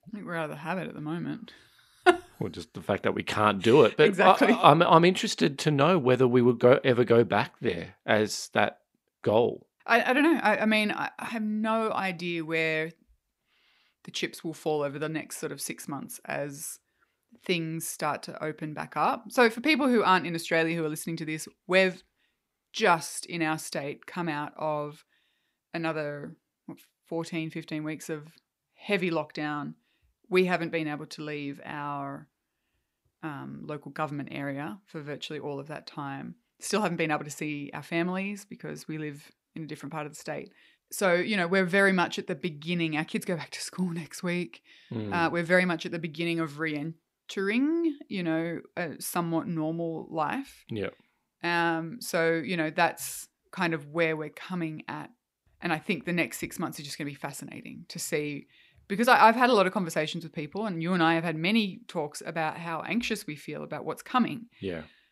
I think we're out of the habit at the moment. Or well, just the fact that we can't do it. But exactly. I, I'm I'm interested to know whether we would go, ever go back there as that goal. I, I don't know. I, I mean, I, I have no idea where the chips will fall over the next sort of six months as things start to open back up. So, for people who aren't in Australia who are listening to this, we've just in our state come out of another 14, 15 weeks of heavy lockdown we haven't been able to leave our um, local government area for virtually all of that time still haven't been able to see our families because we live in a different part of the state so you know we're very much at the beginning our kids go back to school next week mm. uh, we're very much at the beginning of re-entering you know a somewhat normal life yeah um, so you know that's kind of where we're coming at and i think the next six months are just going to be fascinating to see because I, I've had a lot of conversations with people, and you and I have had many talks about how anxious we feel about what's coming. Yeah,